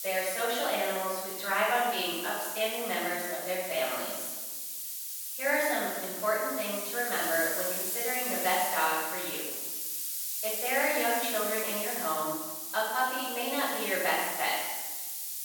they are social animals who thrive on being upstanding members of their families. Here are some important things to remember when considering the best dog for you. If there are young children in your home, a puppy may not be your best bet.